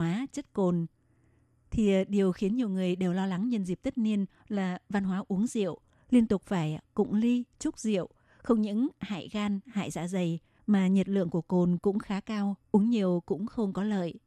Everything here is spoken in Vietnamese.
chất cồn. Thì điều khiến nhiều người đều lo lắng nhân dịp tất niên là văn hóa uống rượu, liên tục phải cụng ly, chúc rượu, không những hại gan, hại dạ dày, mà nhiệt lượng của cồn cũng khá cao, uống nhiều cũng không có lợi.